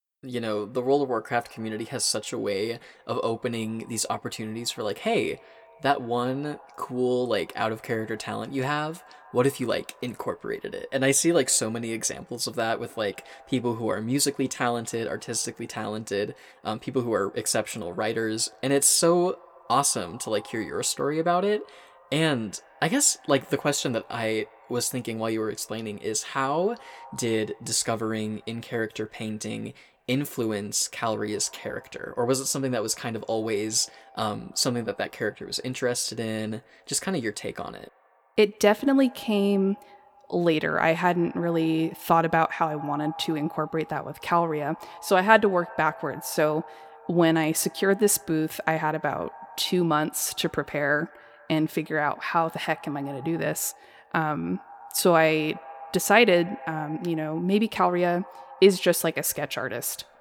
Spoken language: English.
you know, the World of Warcraft community has such a way of opening these opportunities for like, hey. That one cool, like, out of character talent you have, what if you, like, incorporated it? And I see, like, so many examples of that with, like, people who are musically talented, artistically talented, um, people who are exceptional writers. And it's so awesome to, like, hear your story about it. And I guess, like, the question that I was thinking while you were explaining is how did discovering in character painting? Influence Calria's character, or was it something that was kind of always um, something that that character was interested in? Just kind of your take on it. It definitely came later. I hadn't really thought about how I wanted to incorporate that with Calria, so I had to work backwards. So when I secured this booth, I had about two months to prepare and figure out how the heck am I going to do this. Um, so I decided, um, you know, maybe Calria is just like a sketch artist